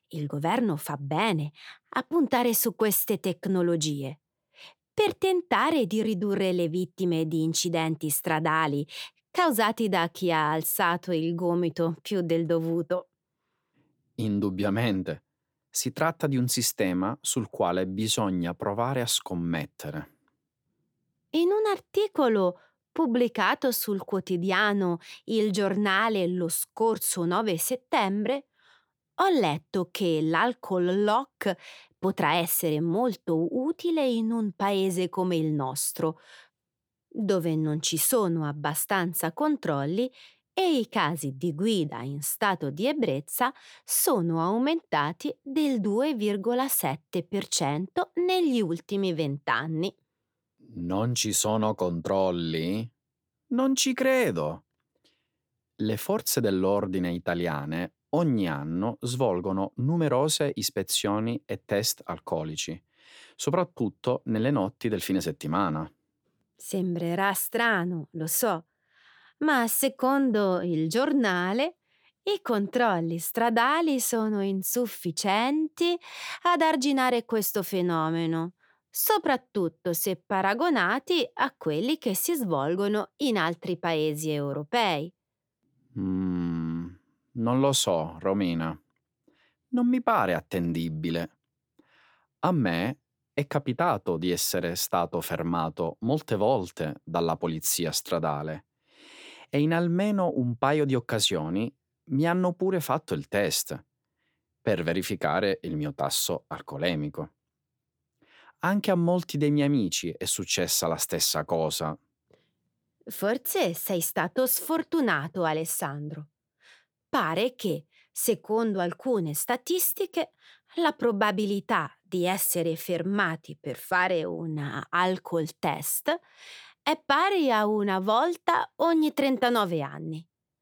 il governo fa bene a puntare su queste tecnologie per tentare di ridurre le vittime di incidenti stradali causati da chi ha alzato il gomito più del dovuto. Indubbiamente, si tratta di un sistema sul quale bisogna provare a scommettere. In un articolo pubblicato sul quotidiano Il giornale lo scorso 9 settembre, ho letto che l'alcol lock potrà essere molto utile in un paese come il nostro, dove non ci sono abbastanza controlli e i casi di guida in stato di ebbrezza sono aumentati del 2,7% negli ultimi vent'anni. Non ci sono controlli? Non ci credo. Le forze dell'ordine italiane ogni anno svolgono numerose ispezioni e test alcolici, soprattutto nelle notti del fine settimana. Sembrerà strano, lo so, ma secondo il giornale i controlli stradali sono insufficienti ad arginare questo fenomeno. Soprattutto se paragonati a quelli che si svolgono in altri paesi europei. Mm, non lo so, Romina. Non mi pare attendibile. A me è capitato di essere stato fermato molte volte dalla polizia stradale, e in almeno un paio di occasioni mi hanno pure fatto il test, per verificare il mio tasso alcolemico. Anche a molti dei miei amici è successa la stessa cosa. Forse sei stato sfortunato, Alessandro. Pare che, secondo alcune statistiche, la probabilità di essere fermati per fare un alcol test è pari a una volta ogni 39 anni.